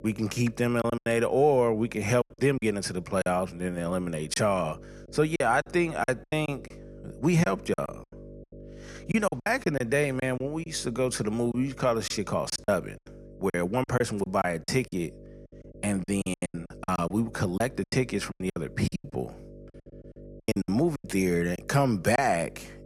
we can keep them eliminated, or we can help them get into the playoffs and then eliminate y'all. So yeah, I think I think we helped y'all. You know, back in the day, man, when we used to go to the movies, we used to call this shit called "stubbing," where one person would buy a ticket, and then uh, we would collect the tickets from the other people in the movie theater and come back